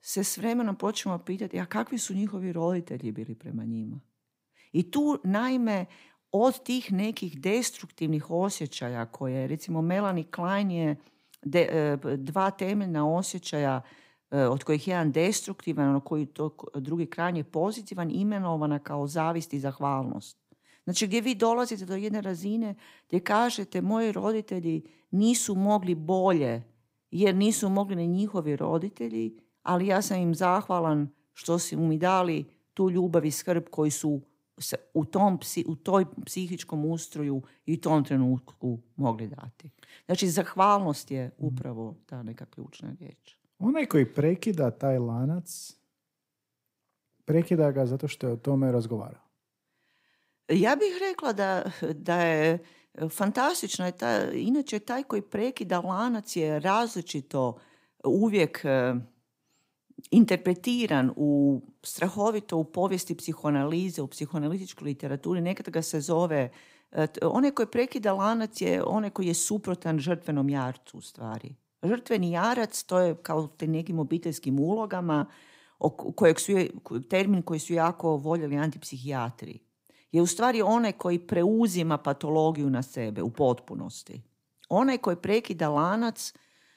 se s vremenom počnemo pitati a kakvi su njihovi roditelji bili prema njima. I tu naime od tih nekih destruktivnih osjećaja koje je, recimo Melanie Klein je dva temeljna osjećaja od kojih je jedan destruktivan, a koji to drugi krajnje pozitivan, imenovana kao zavist i zahvalnost. Znači gdje vi dolazite do jedne razine gdje kažete moji roditelji nisu mogli bolje jer nisu mogli ni njihovi roditelji, ali ja sam im zahvalan što su mi dali tu ljubav i skrb koji su se u, tom psi, u toj psihičkom ustroju i tom trenutku mogli dati. Znači, zahvalnost je upravo ta neka ključna riječ. Onaj koji prekida taj lanac, prekida ga zato što je o tome razgovarao. Ja bih rekla da, da je fantastično. Je ta, inače, taj koji prekida lanac je različito uvijek interpretiran u strahovito u povijesti psihoanalize, u psihoanalitičkoj literaturi. nekada ga se zove... One koje prekida lanac je one koji je suprotan žrtvenom jarcu u stvari. Žrtveni jarac to je kao te nekim obiteljskim ulogama kojeg su, termin koji su jako voljeli antipsihijatri. Je u stvari one koji preuzima patologiju na sebe u potpunosti. One koji prekida lanac